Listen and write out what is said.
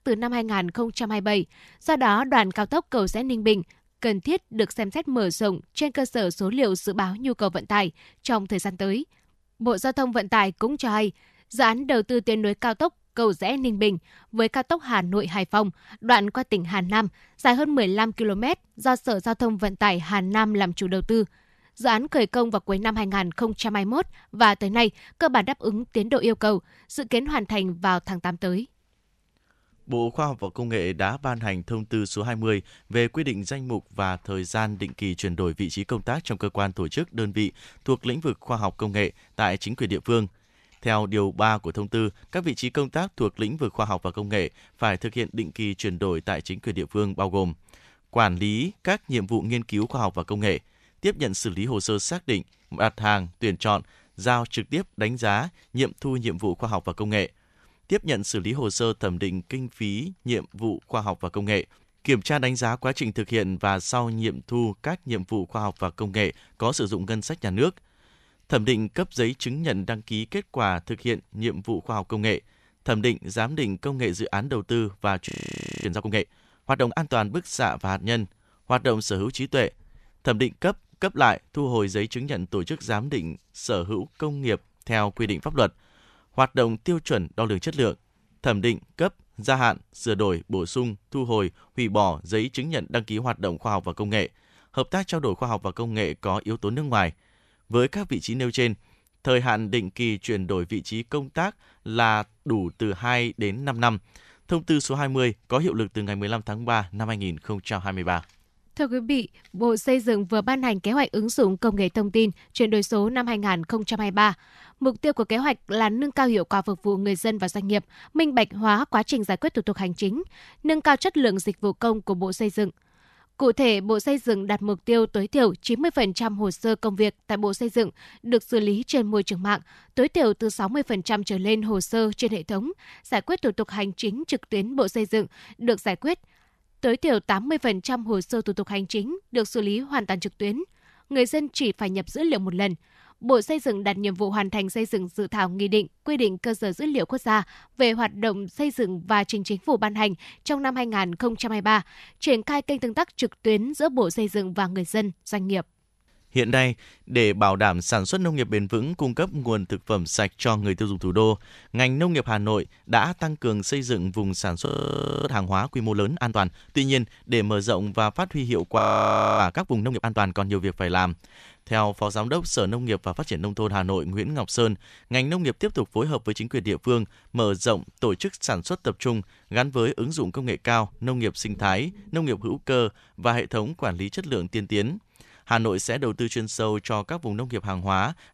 từ năm 2027. Do đó, đoàn cao tốc cầu rẽ Ninh Bình cần thiết được xem xét mở rộng trên cơ sở số liệu dự báo nhu cầu vận tải trong thời gian tới. Bộ Giao thông Vận tải cũng cho hay, dự án đầu tư tuyến nối cao tốc cầu rẽ Ninh Bình với cao tốc Hà Nội Hải Phòng đoạn qua tỉnh Hà Nam dài hơn 15 km do Sở Giao thông Vận tải Hà Nam làm chủ đầu tư. Dự án khởi công vào cuối năm 2021 và tới nay cơ bản đáp ứng tiến độ yêu cầu, dự kiến hoàn thành vào tháng 8 tới. Bộ Khoa học và Công nghệ đã ban hành thông tư số 20 về quy định danh mục và thời gian định kỳ chuyển đổi vị trí công tác trong cơ quan tổ chức đơn vị thuộc lĩnh vực khoa học công nghệ tại chính quyền địa phương, theo điều 3 của thông tư, các vị trí công tác thuộc lĩnh vực khoa học và công nghệ phải thực hiện định kỳ chuyển đổi tại chính quyền địa phương bao gồm quản lý các nhiệm vụ nghiên cứu khoa học và công nghệ, tiếp nhận xử lý hồ sơ xác định, đặt hàng, tuyển chọn, giao trực tiếp đánh giá, nhiệm thu nhiệm vụ khoa học và công nghệ, tiếp nhận xử lý hồ sơ thẩm định kinh phí nhiệm vụ khoa học và công nghệ, kiểm tra đánh giá quá trình thực hiện và sau nhiệm thu các nhiệm vụ khoa học và công nghệ có sử dụng ngân sách nhà nước, thẩm định cấp giấy chứng nhận đăng ký kết quả thực hiện nhiệm vụ khoa học công nghệ thẩm định giám định công nghệ dự án đầu tư và chuyển giao công nghệ hoạt động an toàn bức xạ và hạt nhân hoạt động sở hữu trí tuệ thẩm định cấp cấp lại thu hồi giấy chứng nhận tổ chức giám định sở hữu công nghiệp theo quy định pháp luật hoạt động tiêu chuẩn đo lường chất lượng thẩm định cấp gia hạn sửa đổi bổ sung thu hồi hủy bỏ giấy chứng nhận đăng ký hoạt động khoa học và công nghệ hợp tác trao đổi khoa học và công nghệ có yếu tố nước ngoài với các vị trí nêu trên, thời hạn định kỳ chuyển đổi vị trí công tác là đủ từ 2 đến 5 năm. Thông tư số 20 có hiệu lực từ ngày 15 tháng 3 năm 2023. Thưa quý vị, Bộ Xây dựng vừa ban hành kế hoạch ứng dụng công nghệ thông tin chuyển đổi số năm 2023. Mục tiêu của kế hoạch là nâng cao hiệu quả phục vụ người dân và doanh nghiệp, minh bạch hóa quá trình giải quyết thủ tục hành chính, nâng cao chất lượng dịch vụ công của Bộ Xây dựng. Cụ thể, Bộ xây dựng đặt mục tiêu tối thiểu 90% hồ sơ công việc tại Bộ xây dựng được xử lý trên môi trường mạng, tối thiểu từ 60% trở lên hồ sơ trên hệ thống, giải quyết thủ tục hành chính trực tuyến Bộ xây dựng được giải quyết, tối thiểu 80% hồ sơ thủ tục hành chính được xử lý hoàn toàn trực tuyến, người dân chỉ phải nhập dữ liệu một lần. Bộ xây dựng đặt nhiệm vụ hoàn thành xây dựng dự thảo nghị định quy định cơ sở dữ liệu quốc gia về hoạt động xây dựng và trình chính, chính phủ ban hành trong năm 2023, triển khai kênh tương tác trực tuyến giữa Bộ xây dựng và người dân, doanh nghiệp. Hiện nay, để bảo đảm sản xuất nông nghiệp bền vững cung cấp nguồn thực phẩm sạch cho người tiêu dùng thủ đô, ngành nông nghiệp Hà Nội đã tăng cường xây dựng vùng sản xuất hàng hóa quy mô lớn an toàn. Tuy nhiên, để mở rộng và phát huy hiệu quả các vùng nông nghiệp an toàn còn nhiều việc phải làm theo Phó Giám đốc Sở Nông nghiệp và Phát triển nông thôn Hà Nội Nguyễn Ngọc Sơn, ngành nông nghiệp tiếp tục phối hợp với chính quyền địa phương mở rộng tổ chức sản xuất tập trung gắn với ứng dụng công nghệ cao, nông nghiệp sinh thái, nông nghiệp hữu cơ và hệ thống quản lý chất lượng tiên tiến. Hà Nội sẽ đầu tư chuyên sâu cho các vùng nông nghiệp hàng hóa